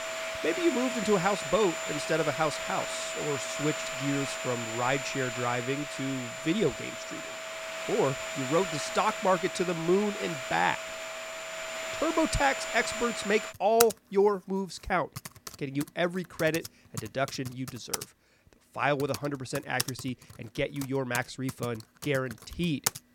Maybe you moved into a houseboat instead of a house, house, or switched gears from rideshare driving to video game streaming, or you rode the stock market to the moon and back. TurboTax experts make all your moves count getting you every credit and deduction you deserve they'll file with 100% accuracy and get you your max refund guaranteed